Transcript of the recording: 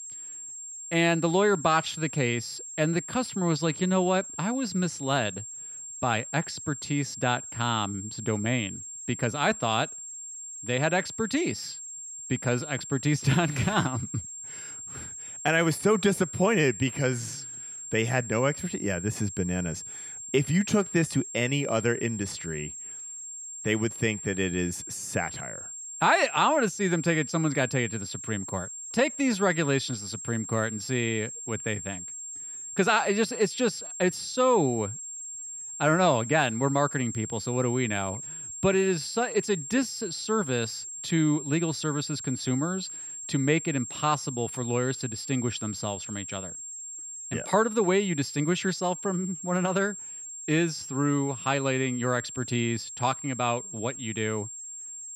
And the lawyer botched the case and the customer was like, "You know what? I was misled by expertise.com's domain because I thought they had expertise because expertise.com." and I was so disappointed because they had no expertise. Yeah, this is bananas. If you took this to any other industry, they would think that it is satire. I, I want to see them take it someone's got to take it to the Supreme Court. Take these regulations to the Supreme Court and see what they think. Cuz I it just it's just it's so I don't know, again, we're marketing people, so what do we know? But it is it's a disservice to legal services consumers to make it impossible for lawyers to distinguish themselves from each other. And yeah. part of the way you distinguish yourself from one another is through highlighting your expertise, talking about what you do.